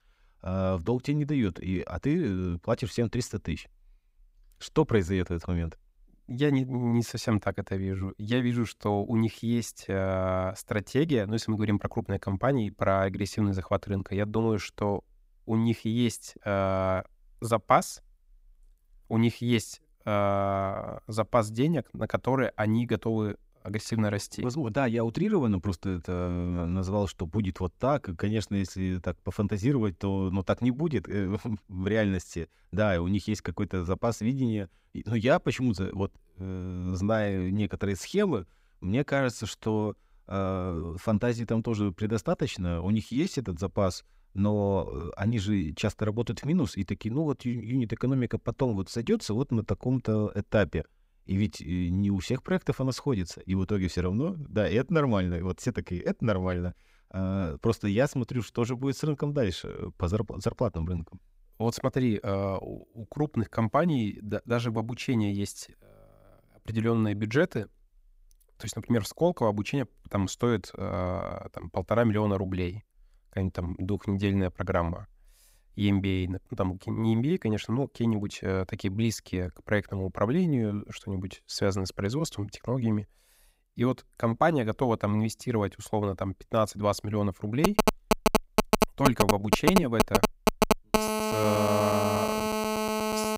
э, в долг тебе не дают, и, а ты платишь всем 300 тысяч. Что произойдет в этот момент? Я не, не совсем так это вижу. Я вижу, что у них есть э, стратегия. Ну, если мы говорим про крупные компании, про агрессивный захват рынка, я думаю, что у них есть э, запас, у них есть запас денег, на которые они готовы агрессивно расти. Возможно, да, я утрированно просто назвал, что будет вот так. Конечно, если так пофантазировать, то но так не будет в реальности. Да, у них есть какой-то запас видения. Но я почему-то вот знаю некоторые схемы. Мне кажется, что фантазии там тоже предостаточно. У них есть этот запас. Но они же часто работают в минус. И такие, ну вот ю- юнит экономика потом вот сойдется вот на таком-то этапе. И ведь не у всех проектов она сходится. И в итоге все равно, да, это нормально. И вот все такие, это нормально. А, просто я смотрю, что же будет с рынком дальше по зарплатным рынкам. Вот смотри, у крупных компаний даже в обучении есть определенные бюджеты. То есть, например, в Сколково обучение там стоит там, полтора миллиона рублей какая-нибудь там двухнедельная программа EMBA, там не EMBA, конечно, но какие-нибудь такие близкие к проектному управлению, что-нибудь связанное с производством, технологиями. И вот компания готова там инвестировать, условно, там 15-20 миллионов рублей только в обучение в это с, с